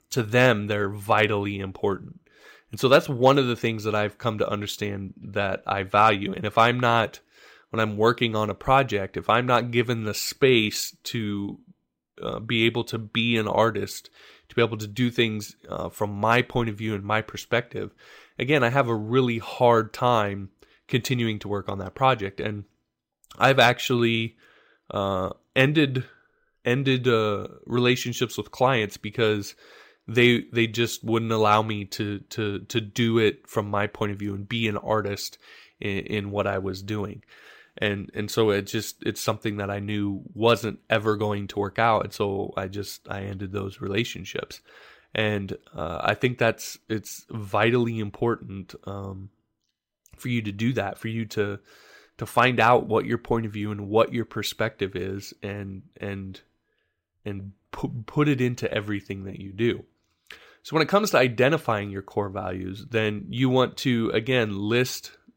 to them they're vitally important and so that's one of the things that I've come to understand that I value and if I'm not, when I'm working on a project, if I'm not given the space to uh, be able to be an artist, to be able to do things uh, from my point of view and my perspective, again, I have a really hard time continuing to work on that project. And I've actually uh, ended ended uh, relationships with clients because they they just wouldn't allow me to to to do it from my point of view and be an artist in, in what I was doing. And, and so it just it's something that I knew wasn't ever going to work out, and so I just I ended those relationships. And uh, I think that's it's vitally important um, for you to do that, for you to to find out what your point of view and what your perspective is, and and and put put it into everything that you do. So when it comes to identifying your core values, then you want to again list